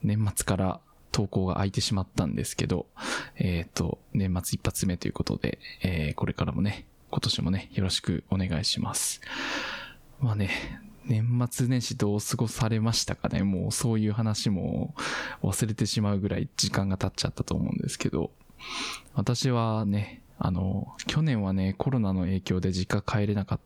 年末から投稿が空いてしまったんですけど、えっ、ー、と、年末一発目ということで、えー、これからもね、今年もね、よろしくお願いします。まあね、年末年、ね、始どう過ごされましたかねもうそういう話も忘れてしまうぐらい時間が経っちゃったと思うんですけど。私はね、あの、去年はね、コロナの影響で実家帰れなか